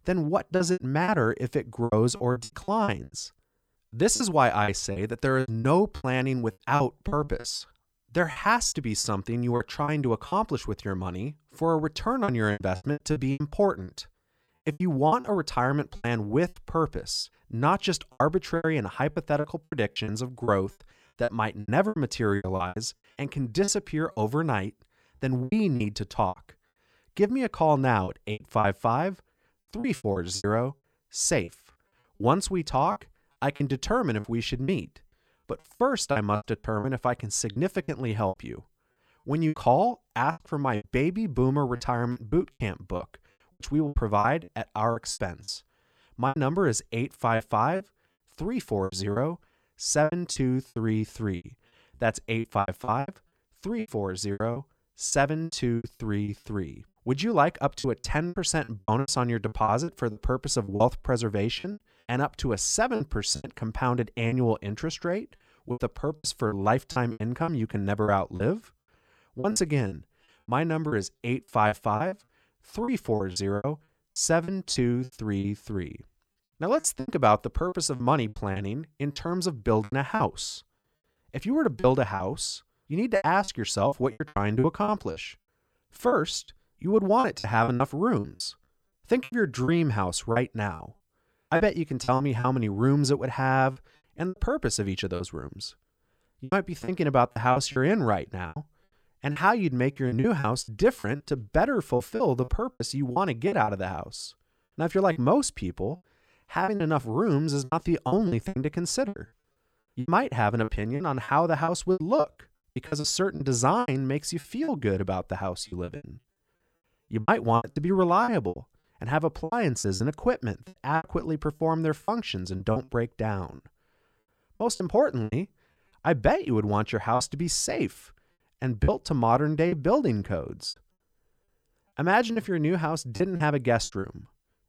then what does it matter if it grows or declines? This is why I say that there is no planning without purpose. There has to be something you are trying to accomplish with your money for a return on your investment to be important. If you want a retirement plan with purpose, not just arbitrary and hypothetical predictions of growth that might never materialize and can disappear overnight, then we need to talk. Give me a call now at 855 340 SAFE. Once we talk, I can determine if we should meet. But first, I must determine if I can significantly help you. When you call, ask for my Baby Boomer Retirement Boot Camp book, which we will provide at our expense. My number is 855 340 7233. That's 855 340 7233. Would you like up to a 10% bonus on your deposit for the purpose of wealth preservation and up to a 7% compounded annual interest rate with a purpose for lifetime income you can never outlive? Once again, my number is 855 340 7233. Now let's think about the purpose of money planning in terms of building a house. If you were to build a house, you need to ask yourself what you're trying to accomplish. First, you would want it to have enough rooms. Think of your dream house right now. I bet you can tell me how many rooms it would have and the purpose of each of those rooms. You might be thinking about the house you're in right now and how you'd make your new house different to better fulfill the purpose you want to get out of the house. Now, if you're like most people, having enough rooms is not the only thing to consider. You might have an opinion on how the house would look because a certain design makes you feel good about the house you live in. You might want it to be reliable and have appliances and equipment that adequately perform their functions and don't break down. Most importantly, I bet you would want your house to be safe and built to modern day building codes. Imagine if your new house didn't have a guest room,